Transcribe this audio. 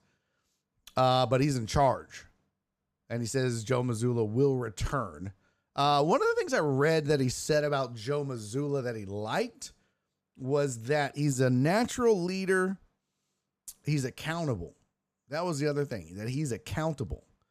uh, but he's in charge and he says joe missoula will return uh, one of the things i read that he said about joe missoula that he liked was that he's a natural leader he's accountable that was the other thing that he's accountable.